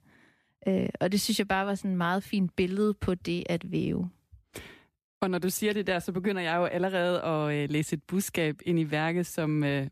Øh, og det synes jeg bare var sådan et meget fint billede på det at væve. Og når du siger det der, så begynder jeg jo allerede at læse et budskab ind i værket, som